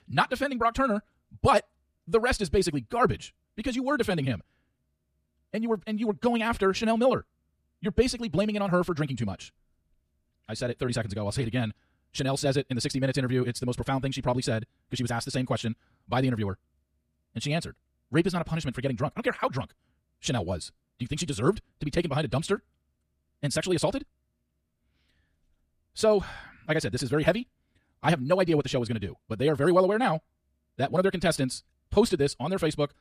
not defending brock turner but the rest is basically garbage because you were defending him and you were and you were going after chanel miller you're basically blaming it on her for drinking too much i said it 30 seconds ago i'll say it again Chanel says it in the 60 Minutes interview. It's the most profound thing she probably said because she was asked the same question by the interviewer. And she answered Rape is not a punishment for getting drunk. I don't care how drunk Chanel was. Do you think she deserved to be taken behind a dumpster and sexually assaulted? So, like I said, this is very heavy. I have no idea what the show is going to do. But they are very well aware now that one of their contestants posted this on their Facebook.